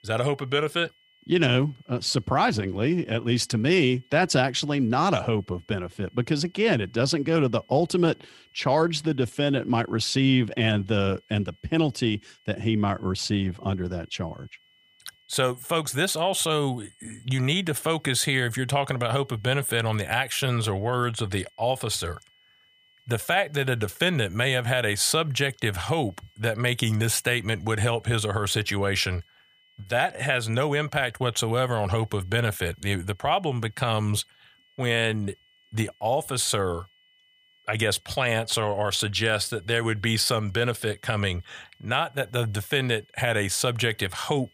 is that a hope of benefit? You know, uh, surprisingly, at least to me, that's actually not a hope of benefit because again, it doesn't go to the ultimate charge the defendant might receive and the and the penalty that he might receive under that charge. So folks, this also you need to focus here if you're talking about hope of benefit on the actions or words of the officer. The fact that a defendant may have had a subjective hope that making this statement would help his or her situation that has no impact whatsoever on hope of benefit. The, the problem becomes when the officer, I guess, plants or, or suggests that there would be some benefit coming, not that the defendant had a subjective